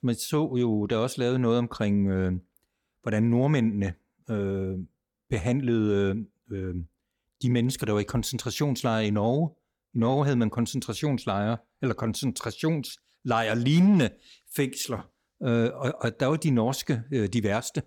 man så jo, der er også lavet noget omkring, øh, hvordan nordmændene øh, behandlede øh, de mennesker, der var i koncentrationslejre i Norge. I Norge havde man koncentrationslejre, eller koncentrationslejre lignende fængsler. Øh, og, og, der var de norske øh, de værste,